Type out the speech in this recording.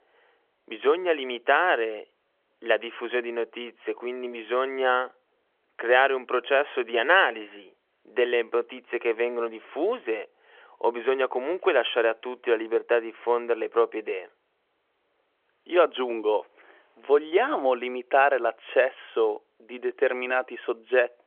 bisogna limitare la diffusione di notizie, quindi bisogna creare un processo di analisi delle notizie che vengono diffuse o bisogna comunque lasciare a tutti la libertà di fondere le proprie idee. Io aggiungo, vogliamo limitare l'accesso di determinati